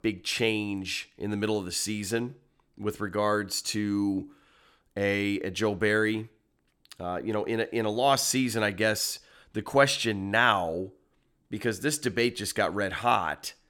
big change in the middle of the season with regards to a, a joe barry uh, you know in a, in a lost season i guess the question now because this debate just got red hot